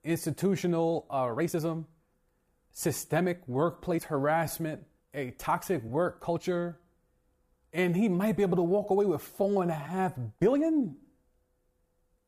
institutional uh, racism systemic workplace harassment a toxic work culture and he might be able to walk away with four and a half billion.